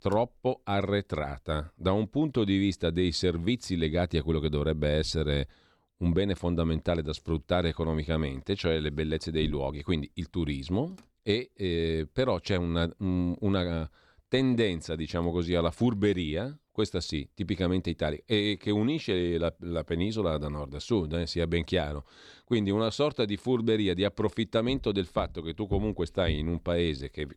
troppo arretrata da un punto di vista dei servizi legati a quello che dovrebbe essere un bene fondamentale da sfruttare economicamente, cioè le bellezze dei luoghi. Quindi il turismo, eh, però c'è una tendenza, diciamo così, alla furberia questa sì, tipicamente Italia, e che unisce la, la penisola da nord a sud, eh, sia ben chiaro. Quindi una sorta di furberia, di approfittamento del fatto che tu comunque stai in un paese che